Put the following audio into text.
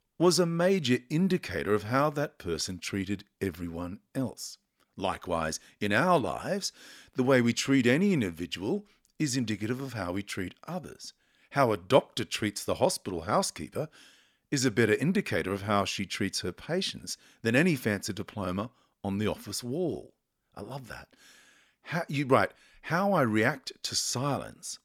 was a major indicator of how that person treated everyone else likewise in our lives the way we treat any individual is indicative of how we treat others how a doctor treats the hospital housekeeper is a better indicator of how she treats her patients than any fancy diploma on the office wall i love that how you right how i react to silence